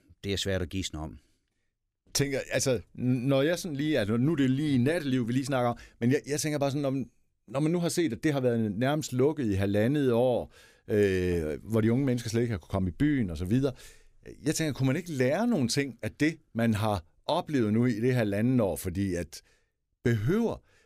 det er svært at gis noget om. Tænker, altså når jeg sådan lige altså, nu er det lige natteliv, vi lige snakker om, men jeg, jeg tænker bare sådan om når man nu har set, at det har været en nærmest lukket i halvandet år, øh, hvor de unge mennesker slet ikke har kunnet komme i byen osv., jeg tænker, kunne man ikke lære nogen ting af det, man har oplevet nu i det her halvandet år, fordi at behøver...